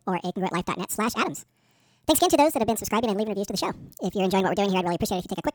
or acongruentlife.net slash Adams. Thanks again to those that have been subscribing and leaving reviews to the show. If you're enjoying what we're doing here, I'd really appreciate it if you take a quick